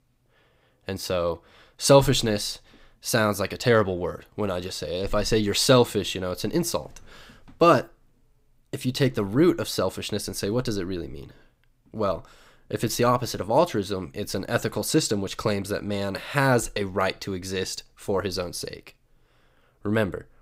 And so selfishness sounds like a terrible word when I just say it. If I say you're selfish, you know, it's an insult. But if you take the root of selfishness and say, what does it really mean? Well, if it's the opposite of altruism, it's an ethical system which claims that man has a right to exist for his own sake. Remember,